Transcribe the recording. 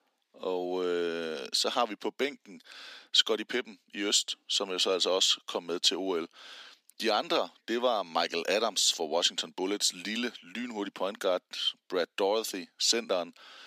Og øh, så har vi på bænken Scotty Pippen i øst, som jo så altså også kom med til OL. De andre, det var Michael Adams for Washington Bullets, lille lynhurtig point Brad Dorothy, centeren,